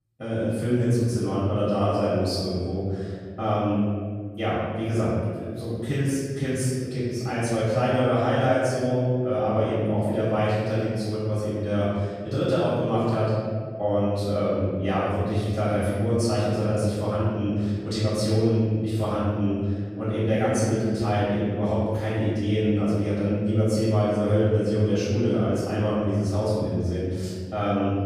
äh, einen Film hinzuzimmern, weil er da sein muss irgendwo, ähm, ja wie gesagt so kills kills gibt's ein zwei kleinere Highlights so, äh, aber eben auch wieder weit hinter dem zurück, was eben der der Dritte auch gemacht hat. Und, ähm, ja, wirklich, wie gesagt, ja, Figuren zeichnen uns halt alles nicht vorhanden, Motivationen nicht vorhanden und eben der ganze Mittelteil eben überhaupt keine Ideen, also wie hat dann lieber zehnmal diese Höllenversion der Schule als einmal nochmal dieses Haus von innen sehen, ähm,